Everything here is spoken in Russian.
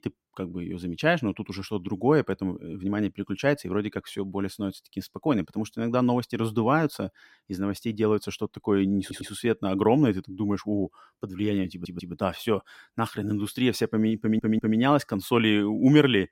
ты как бы ее замечаешь, но тут уже что-то другое, поэтому внимание переключается, и вроде как все более становится таким спокойным. Потому что иногда новости раздуваются, из новостей делается что-то такое несусветно, огромное. И ты так думаешь, о, под влиянием типа, да, все, нахрен, индустрия вся поменялась, консоли умерли,